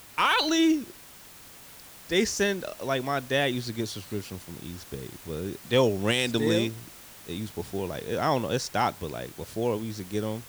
I leave. They send like my dad used to get subscription from East Bay, but they'll randomly. Still? It used before, like it, I don't know, it stopped. But like before, we used to get them,